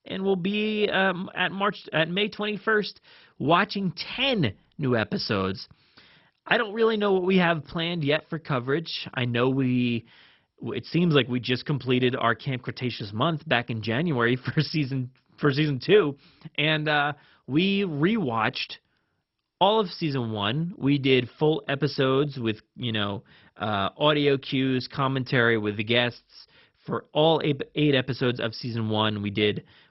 and we'll be um, at March at May twenty first, watching ten new episodes. I don't really know what we have planned yet for coverage. I know we—it seems like we just completed our Camp Cretaceous month back in January for season for season two, and uh, we rewatched all of season one. We did full episodes with you know uh, audio cues, commentary with the guests for all eight episodes of season one. We did